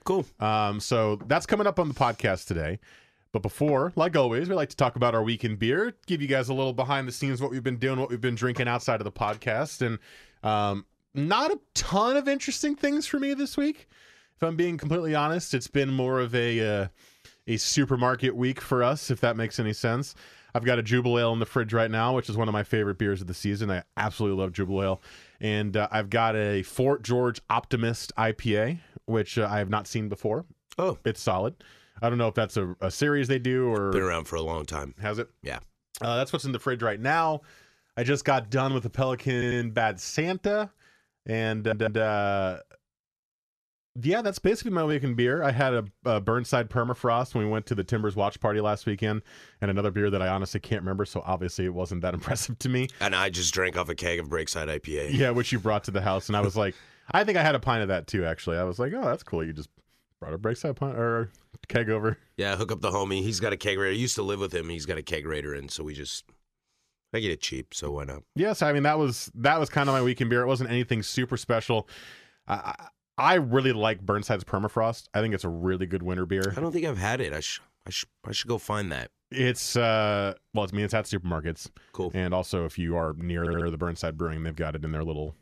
cool. Um, so that's coming up on the podcast today. But before, like always, we like to talk about our weekend beer, give you guys a little behind the scenes, what we've been doing, what we've been drinking outside of the podcast, and um, not a ton of interesting things for me this week. If I'm being completely honest, it's been more of a. Uh, a supermarket week for us, if that makes any sense. I've got a Ale in the fridge right now, which is one of my favorite beers of the season. I absolutely love Ale. and uh, I've got a Fort George Optimist IPA, which uh, I have not seen before. Oh, it's solid. I don't know if that's a, a series they do or it's been around for a long time. Has it? Yeah, uh, that's what's in the fridge right now. I just got done with a Pelican Bad Santa, and. uh yeah, that's basically my weekend beer. I had a, a Burnside Permafrost when we went to the Timbers Watch Party last weekend, and another beer that I honestly can't remember. So obviously, it wasn't that impressive to me. And I just drank off a keg of Breakside IPA. Yeah, which you brought to the house, and I was like, I think I had a pint of that too. Actually, I was like, Oh, that's cool. You just brought a Breakside pint or a keg over. Yeah, hook up the homie. He's got a kegerator. I used to live with him. He's got a keg kegerator, in, so we just I get it cheap. So why not? Yes, yeah, so, I mean that was that was kind of my weekend beer. It wasn't anything super special. I. I I really like Burnside's Permafrost. I think it's a really good winter beer. I don't think I've had it. I sh- I, sh- I should go find that. It's uh well I mean, it's in at supermarkets. Cool. And also if you are near the Burnside Brewing, they've got it in their little